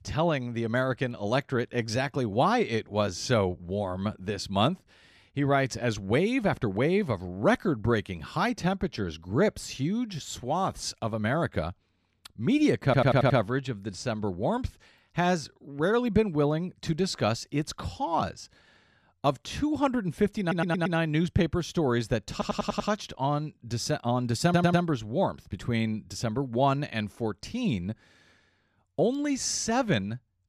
telling the American electorate exactly why it was so warm this month. He writes, as wave after wave of record breaking high temperatures grips huge swaths of America, media coverage of the December warmth has rarely been willing to discuss its cause. Of 259 newspaper stories that touched on, Dece- on December's warmth between December 1 and 14, only seven